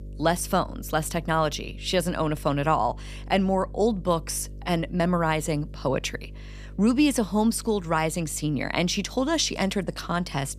Less phones, less technology. She doesn't own a phone at all. And more old books and memorizing poetry. Ruby is a homeschooled rising senior, and she told us she entered the contest